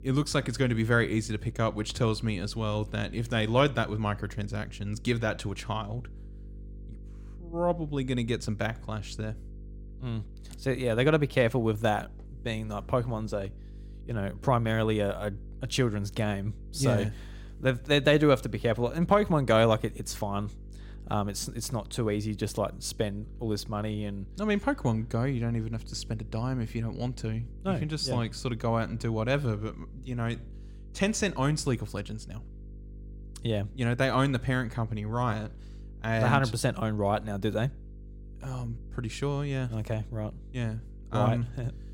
it looks like it's going to be very easy to pick up, which tells me as well that if they load that with microtransactions, give that to a child, you're probably gonna get some backlash there. Mm. So yeah, they gotta be careful with that being like Pokemon's a you know primarily a, a, a children's game so yeah. they, they do have to be careful and pokemon go like it, it's fine um, it's it's not too easy just like spend all this money and i mean pokemon go you don't even have to spend a dime if you don't want to no, you can just yeah. like sort of go out and do whatever but you know tencent owns league of legends now yeah you know they own the parent company riot and they 100% own riot now do they i'm um, pretty sure yeah okay right yeah right. Um,